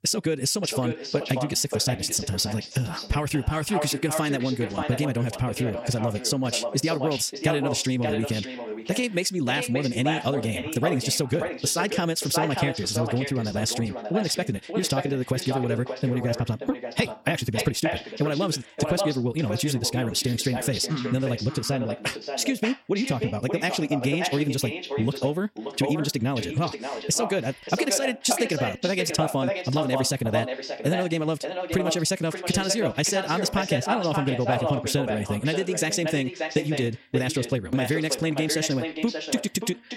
It's so good. It's so much fun. But I do get sick of those side missions sometimes. So I'm like, Ugh, power through, power through, because you're gonna find that one good one. But a game I don't have to power through because I love it so much is the Outer Worlds. Got it another stream over the weekend. That game makes me laugh more than any other game. The writing is just so good. The side comments from some of my characters as I was going through on that last stream, I wasn't expecting it. You're just talking to the quest giver, or whatever, and one of your guys pops up, Berp. hey, I actually think that's pretty stupid. And what I love is that the quest giver will, you know, it's usually the Skyrim staring straight at your face. Mm. Then they'll like look to the side and be like, excuse me, what are you talking about? Like they'll actually engage or even just like look over to even just acknowledge it. Oh. It's so good. I, I'm getting excited just thinking about it. But that game's a ton of fun. I'm loving every second of that. And then another game I loved pretty much every second of, Katana Zero. I said on this podcast, I don't know if I'm going to go back and 100% it or anything. And I did the exact same thing that you did with Astros Playroom. My very next playing a game session, I went boop, tuk tuk tuk tuk.